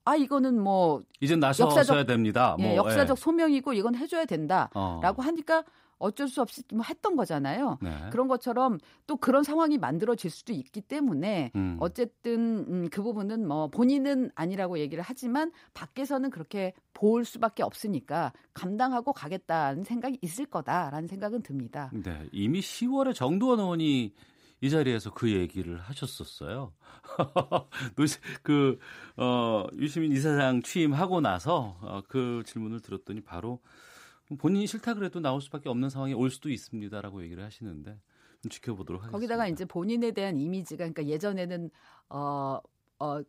아, 이거는 뭐, 이제 나서야 됩니다. 뭐, 예, 역사적 예. 소명이고 이건 해줘야 된다라고 어. 하니까 어쩔 수 없이 뭐 했던 거잖아요. 네. 그런 것처럼 또 그런 상황이 만들어질 수도 있기 때문에 음. 어쨌든 음, 그 부분은 뭐 본인은 아니라고 얘기를 하지만 밖에서는 그렇게 볼 수밖에 없으니까 감당하고 가겠다는 생각이 있을 거다라는 생각은 듭니다. 네, 이미 10월에 정도원 의원이 이 자리에서 그 얘기를 하셨었어요. 노스 그 어, 유시민 이사장 취임하고 나서 어, 그 질문을 들었더니 바로 본인이 싫다 그래도 나올 수밖에 없는 상황이 올 수도 있습니다라고 얘기를 하시는데 좀 지켜보도록 하겠습니다. 거기다가 이제 본인에 대한 이미지가 그러니까 예전에는 어어 어,